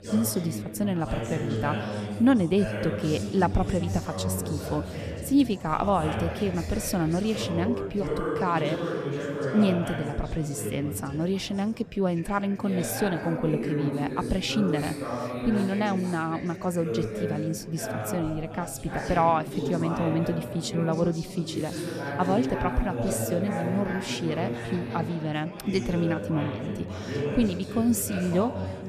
insoddisfazione nella propria vita, non è detto che la propria vita faccia schifo. Significa a volte che una persona non riesce neanche più a toccare. Niente della propria esistenza, non riesce neanche più a entrare in connessione con quello che vive, a prescindere, quindi non è una, una cosa oggettiva l'insoddisfazione di dire: Caspita, però effettivamente è un momento difficile, un lavoro difficile, a volte è proprio la questione di non riuscire più a vivere determinati momenti, quindi vi consiglio